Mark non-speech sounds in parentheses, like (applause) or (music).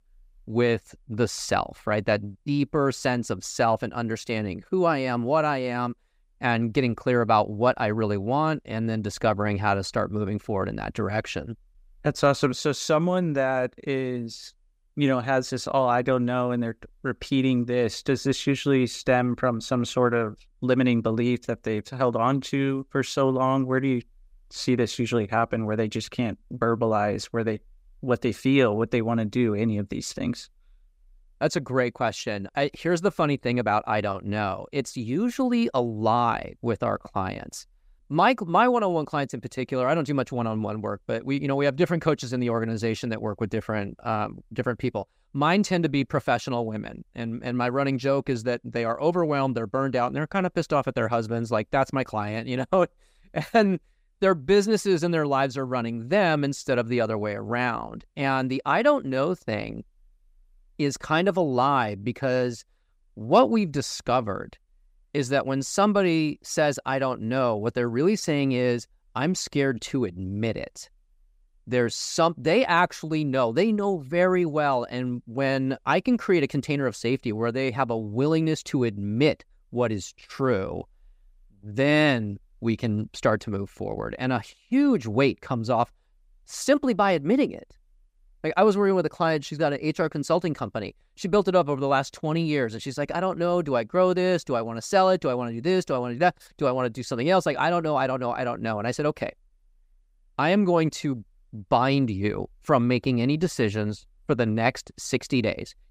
with the self, right? That deeper sense of self and understanding who I am, what I am, and getting clear about what I really want, and then discovering how to start moving forward in that direction. That's awesome. So, someone that is, you know, has this all—I don't know—and they're repeating this. Does this usually stem from some sort of limiting belief that they've held on to for so long? Where do you see this usually happen? Where they just can't verbalize where they, what they feel, what they want to do, any of these things? That's a great question. Here's the funny thing about I don't know. It's usually a lie with our clients. My one on one clients in particular, I don't do much one on one work, but we you know we have different coaches in the organization that work with different um, different people. Mine tend to be professional women, and and my running joke is that they are overwhelmed, they're burned out, and they're kind of pissed off at their husbands. Like that's my client, you know, (laughs) and their businesses and their lives are running them instead of the other way around. And the I don't know thing is kind of a lie because what we've discovered. Is that when somebody says, I don't know, what they're really saying is, I'm scared to admit it. There's some, they actually know, they know very well. And when I can create a container of safety where they have a willingness to admit what is true, then we can start to move forward. And a huge weight comes off simply by admitting it. Like I was working with a client. She's got an HR consulting company. She built it up over the last 20 years. And she's like, I don't know. Do I grow this? Do I want to sell it? Do I want to do this? Do I want to do that? Do I want to do something else? Like, I don't know. I don't know. I don't know. And I said, okay, I am going to bind you from making any decisions for the next 60 days.